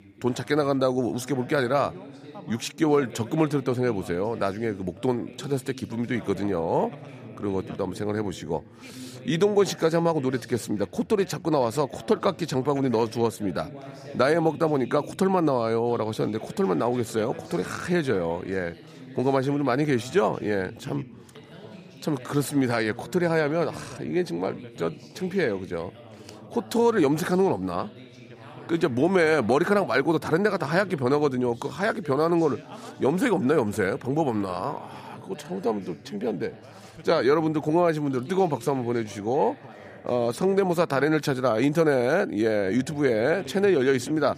돈 작게 나간다고 우습게 볼게 아니라, 60개월 적금을 들었다고 생각해 보세요. 나중에 그 목돈 찾았을 때 기쁨이도 있거든요. 그런 것들도 한번 생각해 을 보시고 이동건 씨까지 한번 하고 노래 듣겠습니다. 코돌이 자꾸 나와서 코털 깎기 장바구니 넣어두었습니다. 나이 먹다 보니까 코털만 나와요라고 하셨는데 코털만 나오겠어요? 코털이 하얘져요 예, 공감하시는 분들 많이 계시죠? 예, 참참 참 그렇습니다. 예, 코털이 하얘면 아, 이게 정말 저 창피해요, 그죠? 코털을 염색하는 건 없나? 그 이제 몸에 머리카락 말고도 다른 데가 다 하얗게 변하거든요. 그 하얗게 변하는 거를 염색이 없나 요 염색 방법 없나. 아 그거 참고하면 또 챙피한데. 자, 여러분들 공감하신 분들 뜨거운 박수 한번 보내 주시고 어 성대모사 달인을 찾으라 인터넷 예 유튜브에 채널 열려 있습니다.